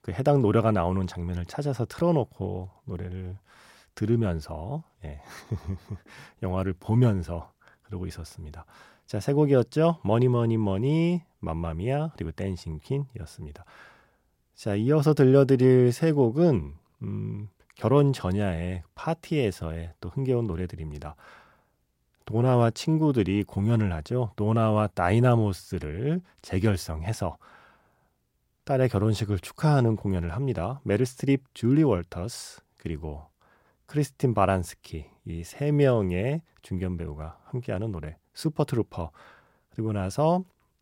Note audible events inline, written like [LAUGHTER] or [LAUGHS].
그 해당 노래가 나오는 장면을 찾아서 틀어놓고 노래를 들으면서 예. [LAUGHS] 영화를 보면서 그러고 있었습니다. 자, 새 곡이었죠. 머니 머니 머니. 맘마미아 그리고 댄싱퀸이었습니다. 자, 이어서 들려드릴 세 곡은 음, 결혼 전야의 파티에서의 또 흥겨운 노래들입니다. 도나와 친구들이 공연을 하죠. 도나와 다이나모스를 재결성해서 딸의 결혼식을 축하하는 공연을 합니다. 메르스트립, 줄리 월터스 그리고 크리스틴 바란스키 이세 명의 중견 배우가 함께하는 노래 슈퍼트루퍼 그리고 나서